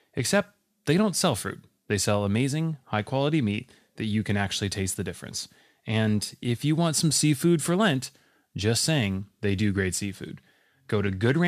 except they don't sell fruit. They sell amazing, high-quality meat that you can actually taste the difference. And if you want some seafood for Lent, just saying, they do great seafood. Go to